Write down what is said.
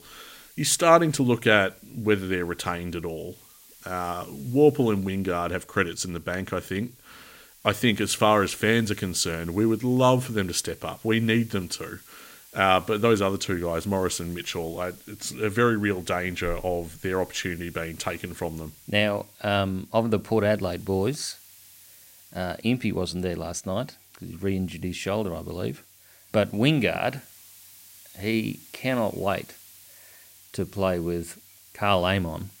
you're starting to look at whether they're retained at all. Uh, Warple and Wingard have credits in the bank, I think. I think, as far as fans are concerned, we would love for them to step up, we need them to. Uh, but those other two guys, Morrison and Mitchell, it's a very real danger of their opportunity being taken from them. Now, um, of the Port Adelaide boys, uh, Impy wasn't there last night because he re injured his shoulder, I believe. But Wingard, he cannot wait to play with Carl Amon,